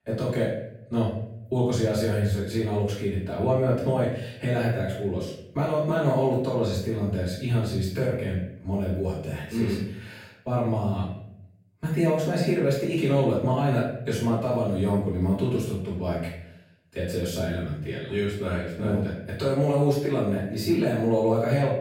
että okei, no ulkoisiin asioihin siinä aluksi kiinnittää huomioon, että moi, hei lähdetäänkö ulos. Mä en, ole, mä en ole ollut tollaisessa tilanteessa ihan siis törkeen moneen vuoteen. Mm. Siis varmaan, mä en tiedä, onko mä edes hirveästi ikin ollut, että mä aina, jos mä oon tavannut jonkun, niin mä oon tutustuttu vaikka, tiedätkö se jossain elämäntiellä. Just näin, just näin. Muuten. Että toi on mulle uusi tilanne, niin silleen mulla on ollut aika